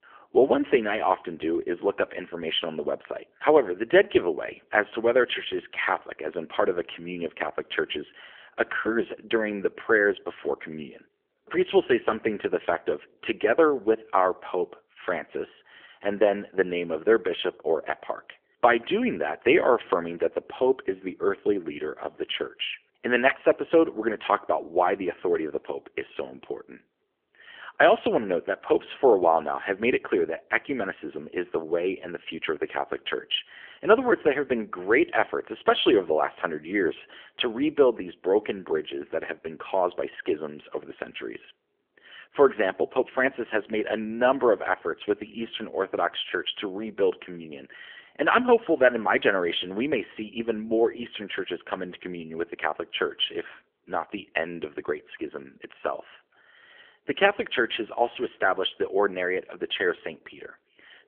Well, one thing I often do is look up information on the website. However, the dead giveaway as to whether a church is Catholic, as in part of the communion of Catholic churches, occurs during the prayers before communion. Priests will say something to the effect of together with our Pope Francis and then the name of their bishop or eparch. By doing that, they are affirming that the Pope is the earthly leader of the church. In the next episode, we're going to talk about why the authority of the Pope is so important. I also want to note that popes for a while now have made it clear that ecumenicism is the way and the future of the Catholic Church. In other words, there have been great efforts, especially over the last hundred years, to rebuild these broken bridges that have been caused by schisms over the centuries. For example, Pope Francis has made a number of efforts with the Eastern Orthodox Church to rebuild communion. And I'm hopeful that in my generation, we may see even more Eastern churches come into communion with the Catholic Church, if not the end of the Great Schism itself. The Catholic Church has also established the Ordinariate of the Chair of St Peter.